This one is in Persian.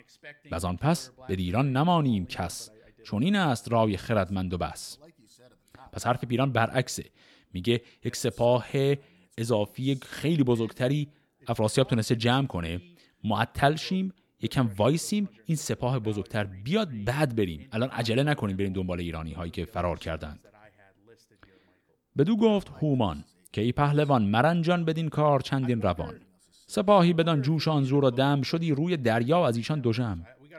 و از آن پس به دیران نمانیم کس چون این است رای خردمند و بس پس حرف پیران برعکسه میگه یک سپاه اضافی خیلی بزرگتری افراسیاب تونسته جمع کنه معطل شیم یکم وایسیم این سپاه بزرگتر بیاد بعد بریم الان عجله نکنیم بریم دنبال ایرانی هایی که فرار کردند بدو گفت هومان که ای پهلوان مرنجان بدین کار چندین روان سپاهی بدان جوشان زور و دم شدی روی دریا و از ایشان دوشم